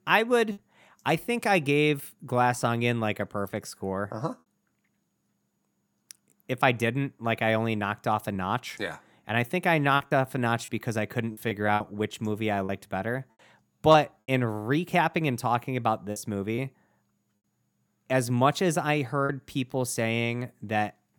I would. I think I gave Glass Onion like a perfect score. Uh huh. If I didn't, like, I only knocked off a notch. Yeah. And I think I knocked off a notch because I couldn't figure out which movie I liked better. But in recapping and talking about this movie, as much as I heard people saying that